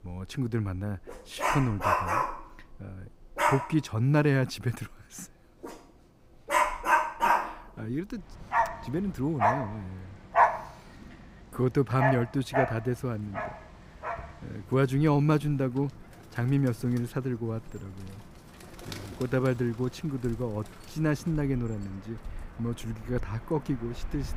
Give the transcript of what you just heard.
뭐, 친구들 만나 실컷 놀다가, 복귀 전날에야 집에 들어왔어요. 아, 이럴때 집에는 들어오네요. 예. 그것도 밤 12시가 다 돼서 왔는데. 그 와중에 엄마 준다고 장미 몇 송이를 사 들고 왔더라고요. 꽃다발 들고 친구들과 어찌나 신나게 놀았는지 뭐 줄기가 다 꺾이고